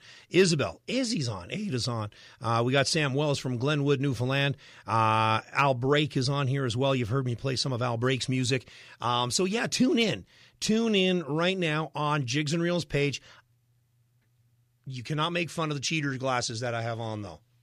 Isabel, Izzy's on. Ada's on. Uh, we got Sam Wells from Glenwood, Newfoundland. Uh, Al Brake is on here as well. You've heard me play some of Al Brake's music. Um, so yeah, tune in. Tune in right now on Jigs and Reels page. You cannot make fun of the cheaters' glasses that I have on